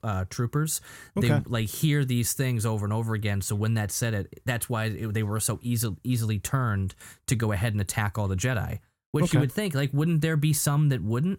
uh, troopers okay. they like hear these things over and over again so when that said it that's why it, they were so easy, easily turned to go ahead and attack all the jedi which okay. you would think, like, wouldn't there be some that wouldn't?